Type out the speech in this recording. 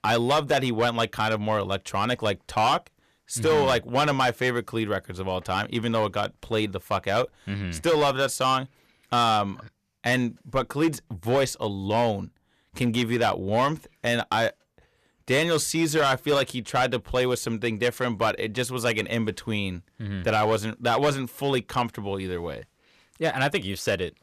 I love that he went like kind of more electronic, like talk. Still mm-hmm. like one of my favorite Khalid records of all time, even though it got played the fuck out. Mm-hmm. Still love that song. Um and but Khalid's voice alone can give you that warmth and I Daniel Caesar I feel like he tried to play with something different but it just was like an in between mm-hmm. that I wasn't that wasn't fully comfortable either way yeah and I think you said it